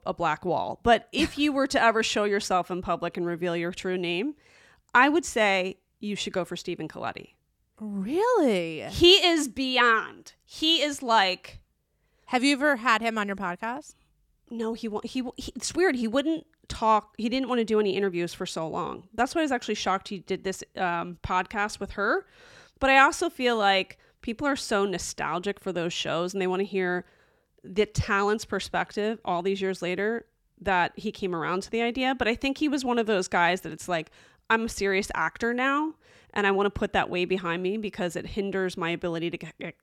a black wall. But if you were to ever show yourself in public and reveal your true name, I would say you should go for Stephen Colletti. Really? He is beyond. He is like, have you ever had him on your podcast? No, he won't. He, he, it's weird. He wouldn't talk. He didn't want to do any interviews for so long. That's why I was actually shocked he did this um, podcast with her. But I also feel like people are so nostalgic for those shows and they want to hear the talent's perspective all these years later that he came around to the idea. But I think he was one of those guys that it's like, I'm a serious actor now and i want to put that way behind me because it hinders my ability to g- g-